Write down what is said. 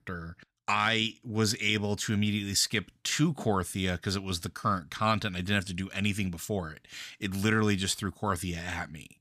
I was able to immediately skip to Corthia because it was the current content. I didn't have to do anything before it. It literally just threw Corthia at me.